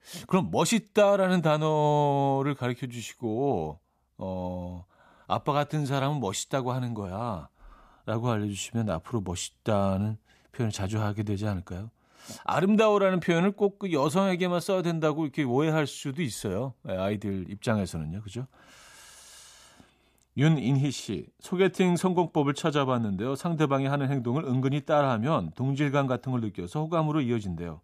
그럼 멋있다라는 단어를 가르쳐 주시고, 어, 아빠 같은 사람은 멋있다고 하는 거야. 라고 알려주시면 앞으로 멋있다는 표현을 자주 하게 되지 않을까요? 아름다워라는 표현을 꼭그 여성에게만 써야 된다고 이렇게 오해할 수도 있어요. 아이들 입장에서는요. 그죠? 윤인희씨, 소개팅 성공법을 찾아봤는데요. 상대방이 하는 행동을 은근히 따라하면 동질감 같은 걸 느껴서 호감으로 이어진대요.